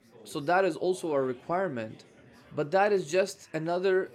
so that is also a requirement, but that is just another